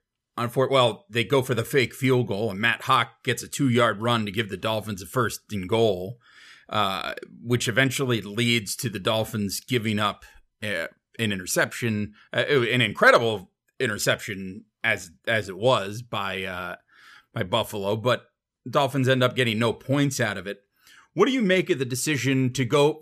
on four well, they go for the fake field goal and Matt Hawk gets a two-yard run to give the Dolphins a first and goal, uh, which eventually leads to the Dolphins giving up uh an interception, uh, an incredible interception, as as it was by uh, by Buffalo, but Dolphins end up getting no points out of it. What do you make of the decision to go